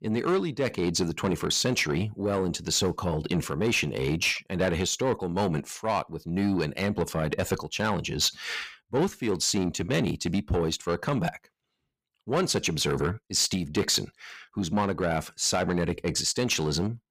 In the early decades of the 21st century, well into the so called Information Age, and at a historical moment fraught with new and amplified ethical challenges, both fields seem to many to be poised for a comeback. One such observer is Steve Dixon, whose monograph, Cybernetic Existentialism